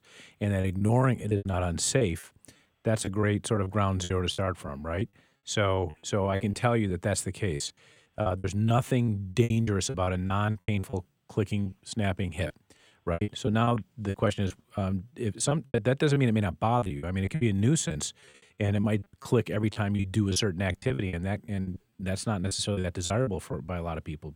and that ignoring it is not unsafe, that's a great sort of ground zero to start from, right? So, so I can tell you that that's the case. Uh, there's nothing dangerous about a non-painful clicking, snapping hip right so now the question is um, if some that, that doesn't mean it may not bother you i mean it could be a nuisance and it might click every time you do a certain activity and that and that's not necessarily that desirable for by a lot of people